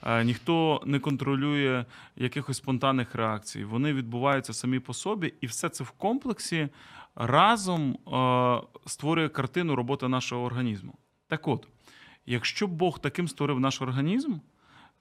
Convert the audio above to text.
Ніхто не контролює якихось спонтанних реакцій. Вони відбуваються самі по собі, і все це в комплексі разом створює картину роботи нашого організму. Так от, якщо Бог таким створив наш організм.